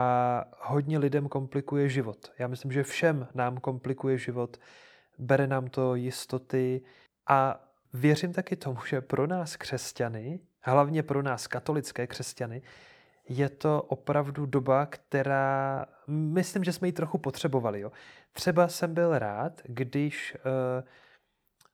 hodně lidem komplikuje život. Já myslím, že všem nám komplikuje život, bere nám to jistoty a věřím taky tomu, že pro nás křesťany, hlavně pro nás katolické křesťany, je to opravdu doba, která, myslím, že jsme ji trochu potřebovali. Jo. Třeba jsem byl rád, když